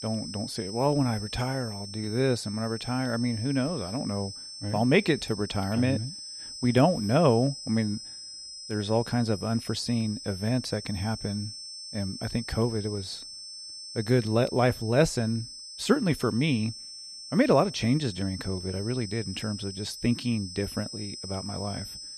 don't don't say well when I retire I'll do this and when I retire I mean who knows I don't know right. if I'll make it to retirement mm-hmm. we don't know I mean there's all kinds of unforeseen events that can happen and I think covid it was a good life lesson certainly for me I made a lot of changes during covid I really did in terms of just thinking differently about my life